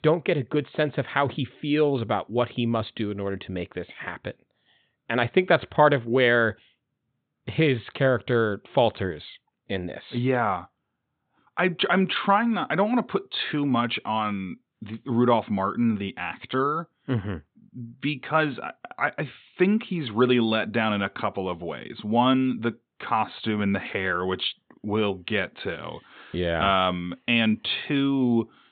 don't get a good sense of how he feels about what he must do in order to make this happen, and I think that's part of where his character falters in this. Yeah, I, I'm trying not. I don't want to put too much on the, Rudolph Martin, the actor, mm-hmm. because I, I think he's really let down in a couple of ways. One, the costume and the hair, which we'll get to. Yeah, Um, and two.